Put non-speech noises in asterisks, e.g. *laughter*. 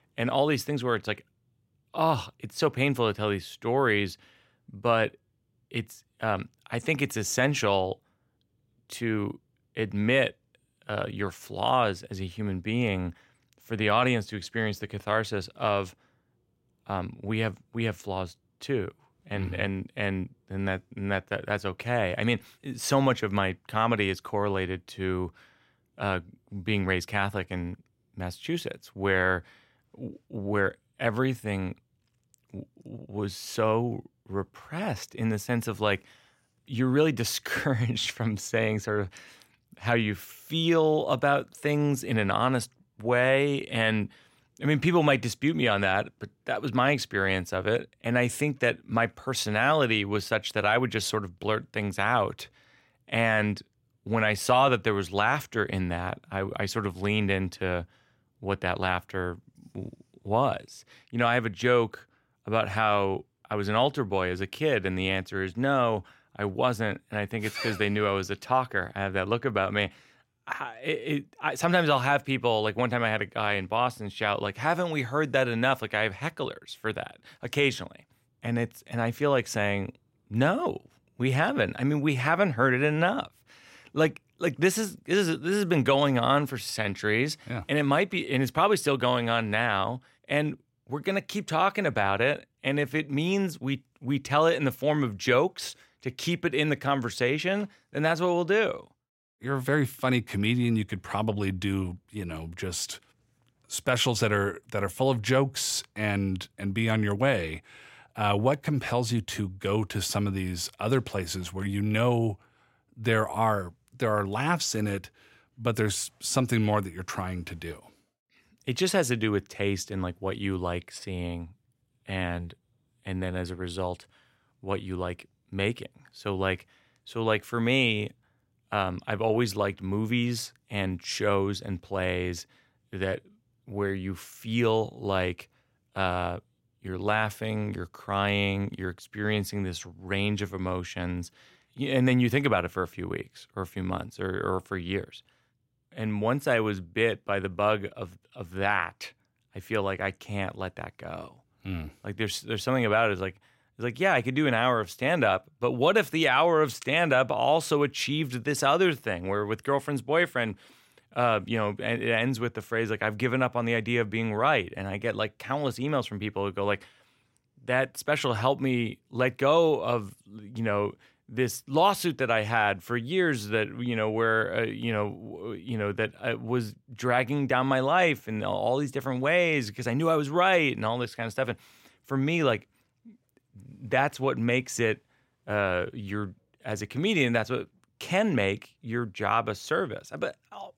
and all these things where it's like, oh, it's so painful to tell these stories, but. It's um, I think it's essential to admit uh, your flaws as a human being for the audience to experience the catharsis of um, we have we have flaws too and mm-hmm. and and and that, and that that that's okay. I mean so much of my comedy is correlated to uh, being raised Catholic in Massachusetts where where everything w- was so... Repressed in the sense of like you're really discouraged *laughs* from saying sort of how you feel about things in an honest way. And I mean, people might dispute me on that, but that was my experience of it. And I think that my personality was such that I would just sort of blurt things out. And when I saw that there was laughter in that, I, I sort of leaned into what that laughter w- was. You know, I have a joke about how. I was an altar boy as a kid, and the answer is no, I wasn't. And I think it's because they knew I was a talker. I have that look about me. I, it, it, I, sometimes I'll have people like one time I had a guy in Boston shout like, "Haven't we heard that enough?" Like I have hecklers for that occasionally, and it's and I feel like saying, "No, we haven't. I mean, we haven't heard it enough. Like like this is this, is, this has been going on for centuries, yeah. and it might be and it's probably still going on now and we're going to keep talking about it and if it means we, we tell it in the form of jokes to keep it in the conversation then that's what we'll do you're a very funny comedian you could probably do you know just specials that are, that are full of jokes and, and be on your way uh, what compels you to go to some of these other places where you know there are, there are laughs in it but there's something more that you're trying to do it just has to do with taste and like what you like seeing, and, and then as a result, what you like making. So like so like for me, um, I've always liked movies and shows and plays that where you feel like uh, you're laughing, you're crying, you're experiencing this range of emotions, and then you think about it for a few weeks or a few months or, or for years. And once I was bit by the bug of, of that, I feel like I can't let that go. Mm. Like, there's there's something about it. It's like, it's like, yeah, I could do an hour of stand-up, but what if the hour of stand-up also achieved this other thing? Where with Girlfriend's Boyfriend, uh, you know, and it ends with the phrase, like, I've given up on the idea of being right. And I get, like, countless emails from people who go, like, that special helped me let go of, you know— this lawsuit that I had for years that you know where uh, you know w- you know that I was dragging down my life in all these different ways because I knew I was right and all this kind of stuff and for me like that's what makes it uh your as a comedian that's what can make your job a service but